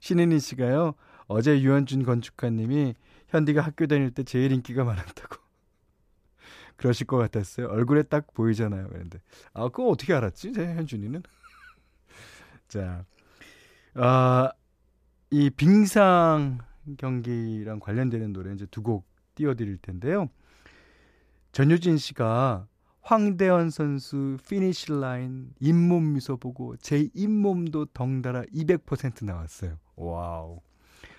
신혜린 씨가요. 어제 유현준 건축가님이 현디가 학교 다닐 때 제일 인기가 많았다고 그러실 것 같았어요. 얼굴에 딱 보이잖아요. 그런데. 아, 그거 어떻게 알았지? 제 네, 현준이는. 자, 아, 이 빙상 경기랑 관련되는 노래 이두곡띄워드릴 텐데요. 전효진 씨가 황대원 선수 피니시 라인 잇몸 미소 보고 제 잇몸도 덩달아 200% 나왔어요. 와우,